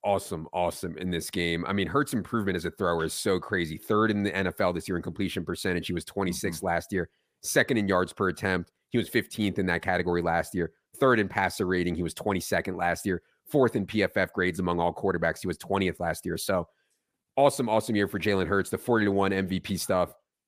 awesome, awesome in this game. I mean, Hurts' improvement as a thrower is so crazy. Third in the NFL this year in completion percentage. He was 26 mm-hmm. last year. Second in yards per attempt. He was 15th in that category last year. Third in passer rating. He was 22nd last year. Fourth in PFF grades among all quarterbacks. He was 20th last year. So, awesome, awesome year for Jalen Hurts. The 40 to 1 MVP stuff